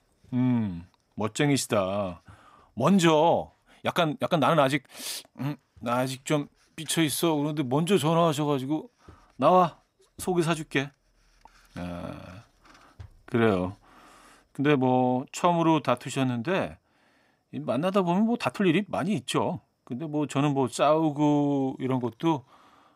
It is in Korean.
음 멋쟁이시다. 먼저 약간 약간 나는 아직 음나 아직 좀 삐쳐있어 그러는데 먼저 전화하셔가지고 나와. 속이 사줄게. 에, 그래요. 근데 뭐, 처음으로 다투셨는데, 만나다 보면 뭐 다툴 일이 많이 있죠. 근데 뭐 저는 뭐 싸우고 이런 것도,